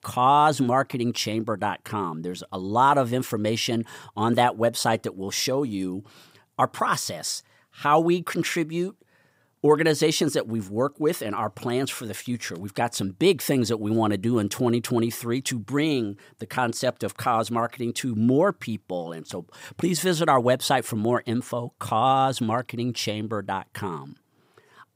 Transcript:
causemarketingchamber.com. There's a lot of information on that website that will show you our process, how we contribute. Organizations that we've worked with and our plans for the future. We've got some big things that we want to do in 2023 to bring the concept of cause marketing to more people. And so please visit our website for more info cause com.